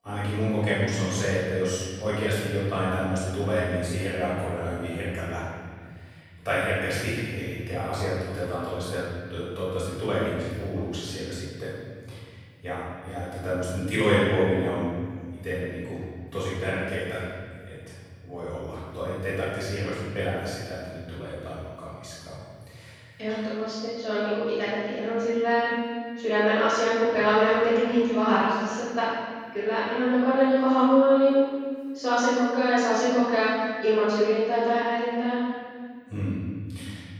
ainakin mun kokemus on se, että jos oikeasti jotain tämmöistä tulee, niin siihen reagoidaan hyvin herkällä tai herkästi, eli asiat otetaan todista ja toivottavasti tulee ihmiset kuulluksi siellä sitten. Ja, ja että tämmöisten tilojen luominen on itselle niin tosi tärkeää, että voi olla, ei tarvitsisi hirveästi pelätä sitä, että nyt tulee jotain lokaan iskaa. Ehdottomasti. Se on niin itsellekin ihan silleen, sydämen asia, kun pelaaminen on kuitenkin niin kiva harrastus, että kyllä ihan jokainen, joka haluaa, niin saa sen kokea ja saa sen kokea ilman syrjintää tai häirintää. Hmm.